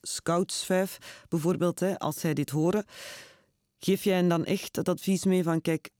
Scouts 5 bijvoorbeeld. Hè, als zij dit horen. geef jij hen dan echt het advies mee van: kijk,